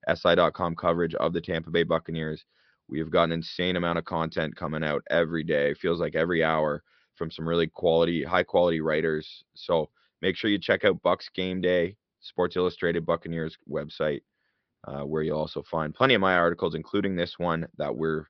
si.com coverage of the tampa bay buccaneers we've got an insane amount of content coming out every day it feels like every hour from some really quality high quality writers so make sure you check out bucks game day sports illustrated buccaneers website uh, where you'll also find plenty of my articles including this one that we're